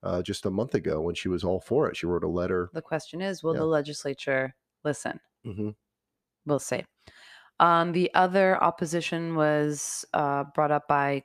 just a month ago when she was all for it she wrote a letter the question is will yeah. the legislature listen mm-hmm. we'll see um, the other opposition was uh, brought up by